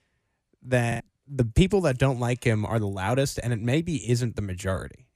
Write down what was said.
that the people that don't like him are the loudest and it maybe isn't the majority.